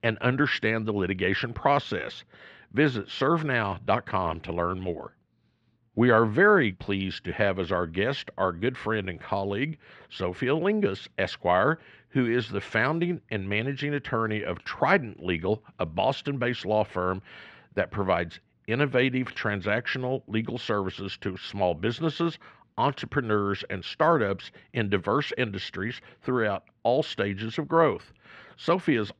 and understand the litigation process. Visit servenow.com to learn more. We are very pleased to have as our guest our good friend and colleague, Sophia Lingus Esquire, who is the founding and managing attorney of Trident Legal, a Boston based law firm that provides innovative transactional legal services to small businesses. Entrepreneurs and startups in diverse industries throughout all stages of growth. Sophia is